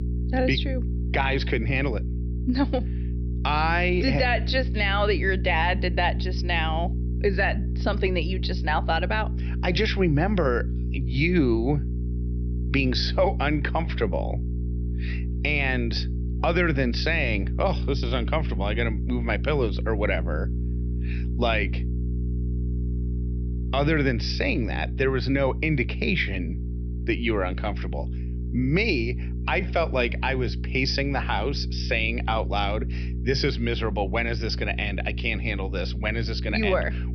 That is Be- true. Guys couldn't handle it. No. I. Did ha- that just now that you're a dad, did that just now? Is that something that you just now thought about? I just remember you being so uncomfortable and. Other than saying, oh, this is uncomfortable. I got to move my pillows or whatever. Like, other than saying that, there was no indication that you were uncomfortable. Me, I felt like I was pacing the house saying out loud, this is miserable. When is this going to end? I can't handle this. When is this going to end? Were.